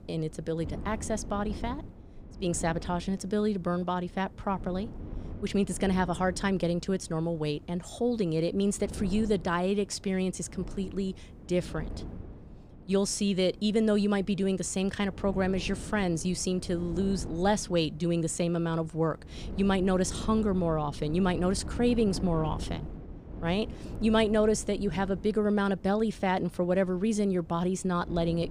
in its ability to access body fat, it's being sabotaged in its ability to burn body fat properly. Which means it's gonna have a hard time getting to its normal weight and holding it. It means that for you, the diet experience is completely different. You'll see that even though you might be doing the same kind of program as your friends, you seem to lose less weight doing the same amount of work. You might notice hunger more often, you might notice cravings more often. Right? You might notice that you have a bigger amount of belly fat, and for whatever reason, your body's not letting it